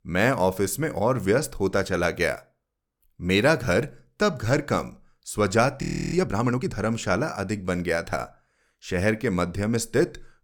मैं ऑफिस में और व्यस्त होता चला गया मेरा घर तब घर कम स्वजातीय ब्राह्मणों की धर्मशाला अधिक बन गया था शहर के मध्य में स्थित